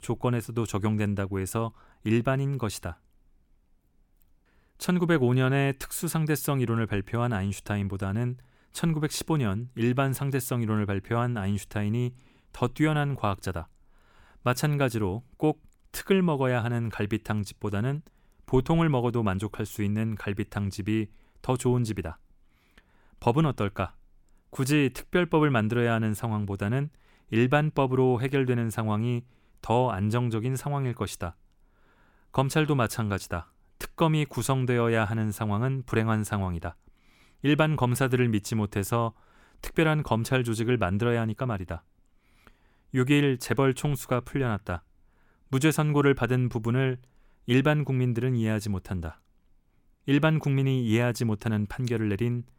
조건에서도 적용된다고 해서 일반인 것이다. 1905년에 특수 상대성 이론을 발표한 아인슈타인보다는 1915년 일반 상대성 이론을 발표한 아인슈타인이 더 뛰어난 과학자다. 마찬가지로 꼭 특을 먹어야 하는 갈비탕집보다는 보통을 먹어도 만족할 수 있는 갈비탕집이 더 좋은 집이다. 법은 어떨까? 굳이 특별법을 만들어야 하는 상황보다는 일반법으로 해결되는 상황이 더 안정적인 상황일 것이다. 검찰도 마찬가지다. 특검이 구성되어야 하는 상황은 불행한 상황이다. 일반 검사들을 믿지 못해서 특별한 검찰 조직을 만들어야 하니까 말이다. 6일 재벌 총수가 풀려났다. 무죄 선고를 받은 부분을 일반 국민들은 이해하지 못한다. 일반 국민이 이해하지 못하는 판결을 내린